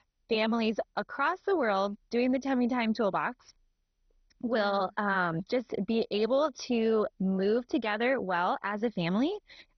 families across the world doing the Tummy Time Toolbox will um, just be able to move together well as a family.